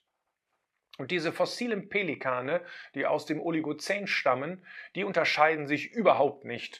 Und diese fossilen Pelikane, die aus dem Oligozän stammen, die unterscheiden sich überhaupt nicht